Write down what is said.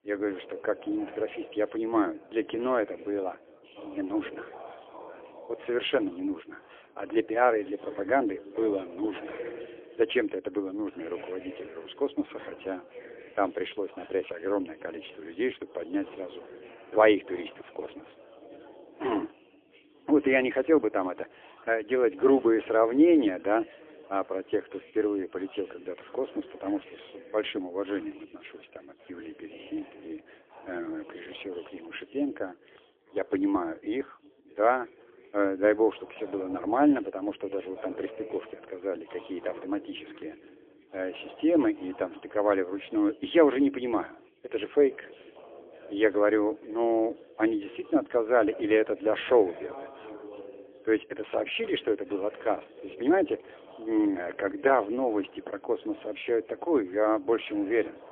я говорю, что как кинематографист, я понимаю, для кино это было не нужно. Вот совершенно не нужно. А для пиара и для пропаганды было нужно. Зачем-то это было нужно и руководителю Роскосмоса, хотя там пришлось напрячь огромное количество людей, чтобы поднять сразу двоих туристов в космос. Вот я не хотел бы там это делать грубые сравнения, да, про тех, кто впервые полетел когда-то в космос, потому что с большим уважением отношусь там к Юлии Пересильд и э, к режиссеру Климу Шипенко. Я понимаю их, да, дай бог, чтобы все было нормально, потому что даже вот там при стыковке отказали какие-то автоматические э, системы и там стыковали вручную. И я уже не понимаю, это же фейк. И я говорю, ну, они действительно отказали или это для шоу делается? То есть это сообщили, что это был отказ? То есть, понимаете, когда в новости про космос сообщают такое, я больше чем уверен.